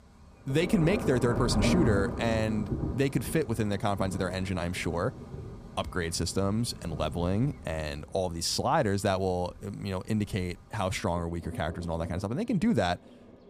they can make their third person shooter and they could fit within the confines of their engine. I'm sure upgrade systems and leveling and all these sliders that will you know, indicate how strong or weaker characters and all that kind of stuff. And they can do that.